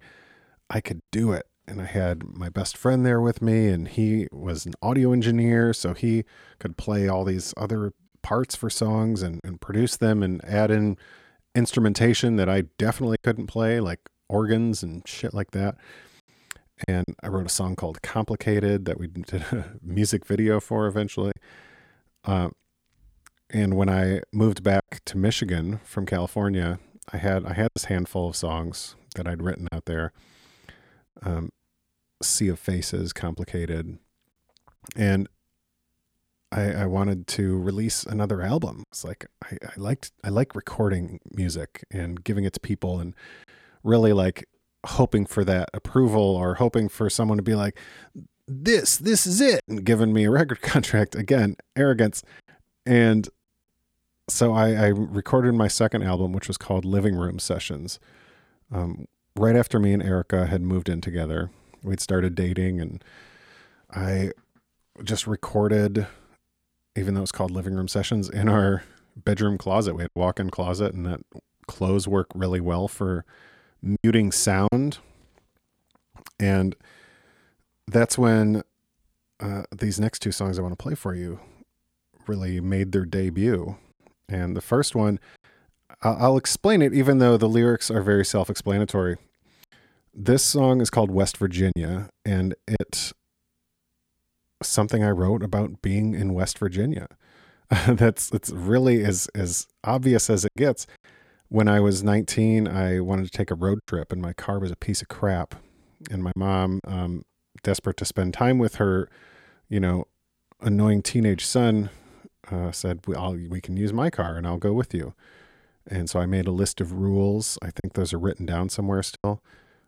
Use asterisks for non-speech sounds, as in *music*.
I could do it. And I had my best friend there with me, and he was an audio engineer, so he could play all these other parts for songs and, and produce them and add in instrumentation that I definitely couldn't play, like organs and shit like that. And I wrote a song called "Complicated" that we did a music video for eventually. Uh, and when I moved back to Michigan from California, I had I had this handful of songs that I'd written out there. Um, sea of Faces, Complicated, and I, I wanted to release another album. It's like, I was like, I liked I like recording music and giving it to people, and really like hoping for that approval or hoping for someone to be like this, this is it, and given me a record contract again, arrogance. And so I I recorded my second album, which was called Living Room Sessions. Um, right after me and Erica had moved in together. We'd started dating and I just recorded even though it's called Living Room Sessions, in our bedroom closet. We had a walk in closet and that clothes work really well for Muting sound, and that's when uh, these next two songs I want to play for you really made their debut. And the first one, I'll explain it, even though the lyrics are very self-explanatory. This song is called West Virginia, and it's something I wrote about being in West Virginia. *laughs* that's it's really as as obvious as it gets when i was 19 i wanted to take a road trip and my car was a piece of crap and my mom um, desperate to spend time with her you know annoying teenage son uh, said we all we can use my car and i'll go with you and so i made a list of rules i think those are written down somewhere still